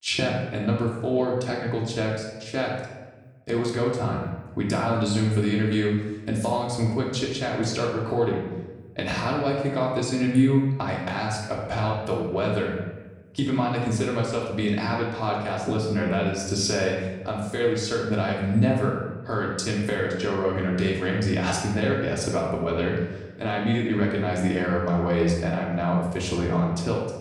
check. And number four, technical checks, checked. It was go time. We dial into Zoom for the interview and, following some quick chit chat, we start recording. And how do I kick off this interview? I ask about the weather. Keep in mind, I consider myself to be an avid podcast listener. That is to say, I'm fairly certain that I have never. Heard Tim Ferriss, Joe Rogan, or Dave Ramsey ask their guests about the weather, and I immediately recognized the error of my ways, and I am now officially on tilt.